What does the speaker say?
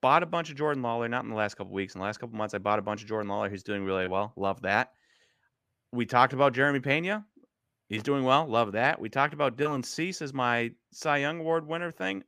bought a bunch of Jordan Lawler. Not in the last couple of weeks. In the last couple of months, I bought a bunch of Jordan Lawler. He's doing really well. Love that. We talked about Jeremy Pena. He's doing well. Love that. We talked about Dylan Cease as my Cy Young award winner thing.